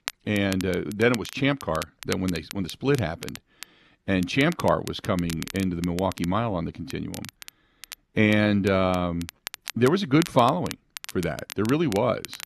and uh, then it was champ car then when, they, when the split happened and champ car was coming into the milwaukee mile on the continuum and um, there was a good following for that there really was